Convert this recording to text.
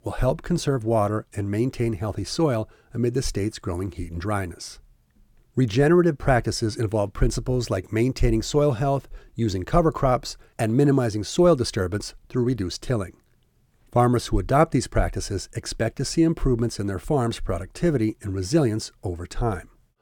will help conserve water and maintain healthy soil amid the state's growing heat and dryness. Regenerative practices involve principles like maintaining soil health, using cover crops, and minimizing soil disturbance through reduced tilling. Farmers who adopt these practices expect to see improvements in their farm's productivity and resilience over time,